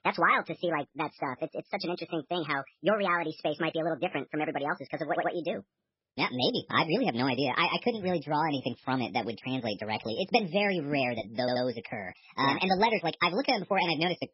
that's wild to see like that stuff it's, it's such an interesting thing how your reality space might be a little different from everybody else's because of what you do yeah, maybe I really have no idea. I, I couldn't really draw anything from it that would translate directly. It's been very rare that those occur, um, yeah. and the letters like I've looked at them before, and I've noticed a